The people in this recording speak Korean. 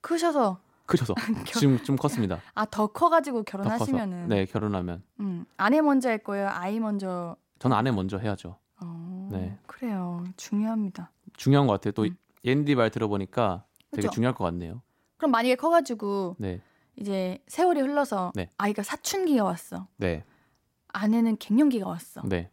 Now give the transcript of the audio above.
크셔서? 크셔서. 지금 좀 컸습니다. 아, 더 커가지고 결혼하시면은? 네, 결혼하면. 응. 아내 먼저 할 거예요? 아이 먼저? 저는 아내 어. 먼저 해야죠. 어, 네 그래요. 중요합니다. 중요한 것 같아요. 또 응. 옌디 말 들어보니까 그쵸? 되게 중요할 것 같네요. 그럼 만약에 커가지고 네. 이제 세월이 흘러서 네. 아이가 사춘기가 왔어. 네. 아내는 갱년기가 왔어. 네.